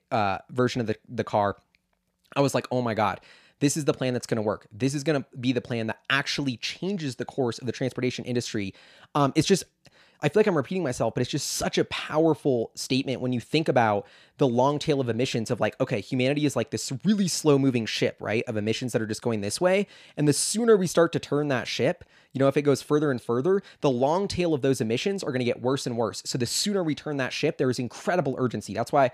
uh, version of the, the car. I was like, oh my God, this is the plan that's gonna work. This is gonna be the plan that actually changes the course of the transportation industry. Um, it's just, I feel like I'm repeating myself, but it's just such a powerful statement when you think about the long tail of emissions of like, okay, humanity is like this really slow moving ship, right? Of emissions that are just going this way. And the sooner we start to turn that ship, you know, if it goes further and further, the long tail of those emissions are going to get worse and worse. So, the sooner we turn that ship, there is incredible urgency. That's why